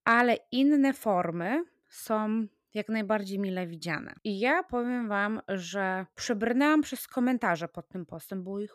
ale inne formy są. Jak najbardziej mile widziane. I ja powiem Wam, że przebrnęłam przez komentarze pod tym postem, było ich